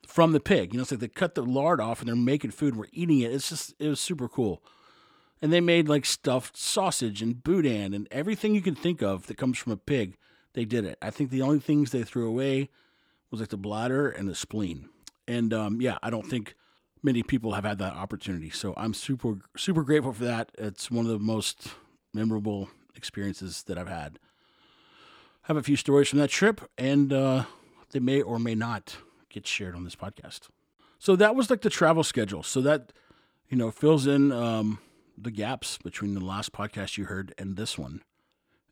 From the pig. You know, it's like they cut the lard off and they're making food and we're eating it. It's just, it was super cool. And they made like stuffed sausage and boudin and everything you can think of that comes from a pig. They did it. I think the only things they threw away was like the bladder and the spleen. And um, yeah, I don't think many people have had that opportunity. So I'm super, super grateful for that. It's one of the most memorable experiences that I've had. I have a few stories from that trip and uh, they may or may not. Get shared on this podcast. So that was like the travel schedule. So that, you know, fills in um, the gaps between the last podcast you heard and this one.